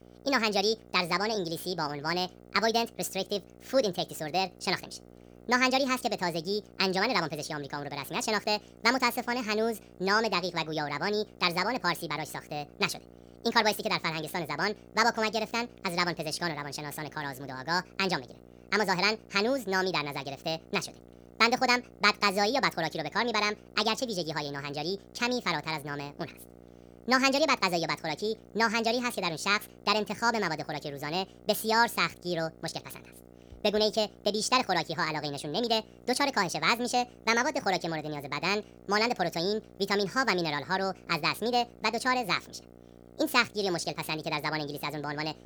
این ناهنجاری در زبان انگلیسی با عنوان Avoidant Restrictive Food Intake Disorder شناخته میشه. ناهنجاری هست که به تازگی انجمن روانپزشکی آمریکا اون رو به رسمیت شناخته و متاسفانه هنوز نام دقیق و گویا و روانی در زبان پارسی براش ساخته نشده. این کار بایستی که در فرهنگستان زبان و با کمک گرفتن از روانپزشکان و روانشناسان کار آزمود و آگاه انجام بگیره. اما ظاهرا هنوز نامی در نظر گرفته نشده. بند خودم بد یا بدخوراکی رو به کار میبرم اگرچه ویژگی های ناهنجاری کمی فراتر از نام اون هست ناهنجاری بد یا بدخوراکی ناهنجاری هست که در اون شخص در انتخاب مواد خوراکی روزانه بسیار سختگیر و مشکل پسند است. به گونه ای که به بیشتر خوراکی ها علاقه اینشون نشون نمیده، دوچار کاهش وزن میشه و مواد خوراکی مورد نیاز بدن مانند پروتئین، ویتامین ها و مینرال ها رو از دست میده و دچار ضعف میشه. این سخت گیری و مشکل پسندی که در زبان انگلیسی از اون با عنوان